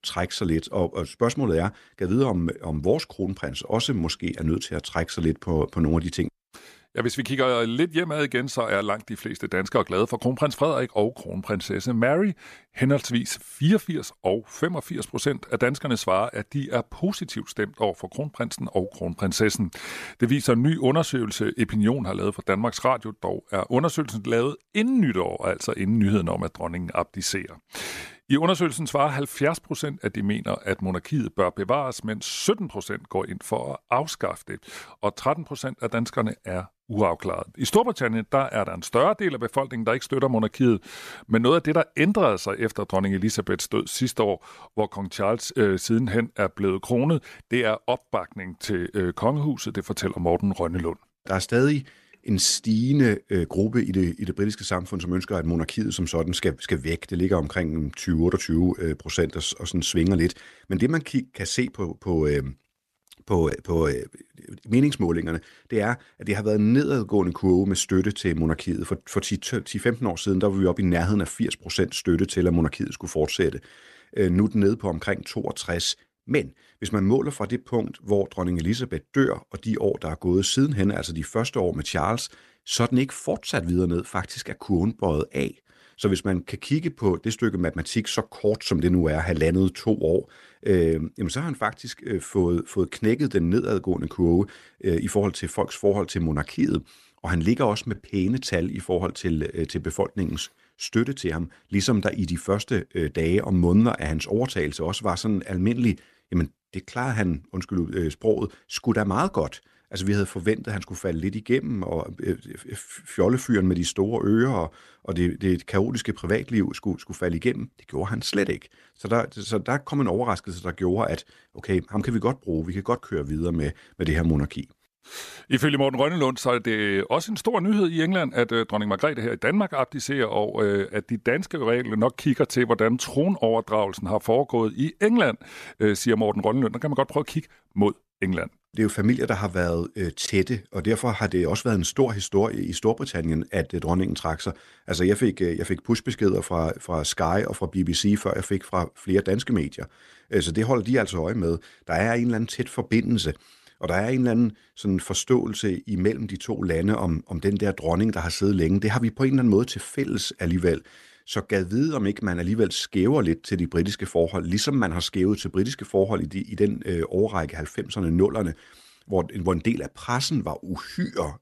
trække sig lidt. Og spørgsmålet er, kan jeg vide, om, om vores kronprins også måske er nødt til at trække sig lidt på, på nogle af de ting? Ja, hvis vi kigger lidt hjemad igen, så er langt de fleste danskere glade for kronprins Frederik og kronprinsesse Mary. Hensigtsvis 84 og 85 procent af danskerne svarer, at de er positivt stemt over for kronprinsen og kronprinsessen. Det viser en ny undersøgelse, Epinion har lavet for Danmarks radio, dog er undersøgelsen lavet inden nytår, altså inden nyheden om, at dronningen abdicerer. I undersøgelsen svarer 70 procent, at de mener, at monarkiet bør bevares, men 17 procent går ind for at afskaffe det, og 13 procent af danskerne er uafklaret. I Storbritannien, der er der en større del af befolkningen, der ikke støtter monarkiet. Men noget af det, der ændrede sig efter dronning Elizabeth død sidste år, hvor kong Charles øh, sidenhen er blevet kronet, det er opbakning til øh, kongehuset, det fortæller Morten Rønnelund. Der er stadig en stigende øh, gruppe i det, i det britiske samfund, som ønsker, at monarkiet som sådan skal skal væk. Det ligger omkring 20-28 øh, procent og, og sådan svinger lidt. Men det, man ki- kan se på... på øh, på, på øh, meningsmålingerne, det er, at det har været en nedadgående kurve med støtte til monarkiet. For, for 10-15 år siden, der var vi oppe i nærheden af 80% støtte til, at monarkiet skulle fortsætte. Øh, nu den nede på omkring 62. Men, hvis man måler fra det punkt, hvor dronning Elisabeth dør, og de år, der er gået sidenhen, altså de første år med Charles, så er den ikke fortsat videre ned. Faktisk er kurven bøjet af. Så hvis man kan kigge på det stykke matematik, så kort som det nu er, halvandet to år, øh, jamen så har han faktisk øh, fået, fået knækket den nedadgående kurve øh, i forhold til folks forhold til monarkiet. Og han ligger også med pæne tal i forhold til, øh, til befolkningens støtte til ham. Ligesom der i de første øh, dage og måneder af hans overtagelse også var sådan en almindelig, jamen det klarede han, undskyld, øh, sproget, skulle da meget godt. Altså, vi havde forventet, at han skulle falde lidt igennem, og fjollefyren med de store ører, og det, det kaotiske privatliv skulle, skulle falde igennem. Det gjorde han slet ikke. Så der, så der kom en overraskelse, der gjorde, at okay, ham kan vi godt bruge. Vi kan godt køre videre med, med det her monarki. Ifølge Morten Rønnelund, så er det også en stor nyhed i England, at dronning Margrethe her i Danmark abdicerer, og at de danske regler nok kigger til, hvordan tronoverdragelsen har foregået i England, siger Morten Rønnelund. der kan man godt prøve at kigge mod England. Det er jo familier, der har været tætte, og derfor har det også været en stor historie i Storbritannien, at dronningen trak sig. Altså, jeg fik pushbeskeder fra Sky og fra BBC, før jeg fik fra flere danske medier. Så det holder de altså øje med. Der er en eller anden tæt forbindelse, og der er en eller anden forståelse imellem de to lande om den der dronning, der har siddet længe. Det har vi på en eller anden måde til fælles alligevel så gad vide, om ikke man alligevel skæver lidt til de britiske forhold, ligesom man har skævet til britiske forhold i i den overrække øh, 90'erne, 0'erne, hvor, hvor en del af pressen var